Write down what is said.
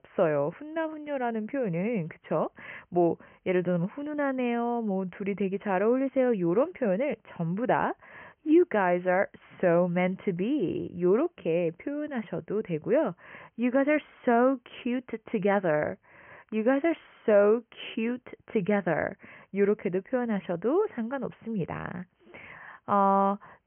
훈남 훈녀라는 표현은 그죠? 뭐 예를 들면 훈훈하네요 뭐 둘이 되게 잘 어울리세요 이런 표현을 전부다 you guys are so meant to be 이렇게 표현하셔도 되고요 you guys are so cute together. You guys are so cute together. 이렇게도 표현하셔도 상관없습니다. 어,